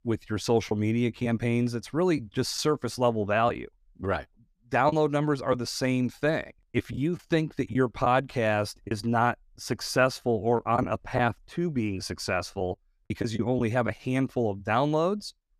with your social media campaigns, it's really just surface level value. Right. Download numbers are the same thing. If you think that your podcast is not successful or on a path to being successful because you only have a handful of downloads,